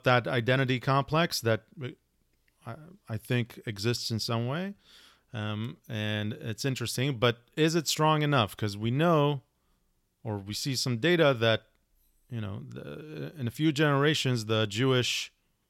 that identity complex that I, I think exists in some way, um, and it's interesting. But is it strong enough? Because we know, or we see some data that you know, the, in a few generations, the Jewish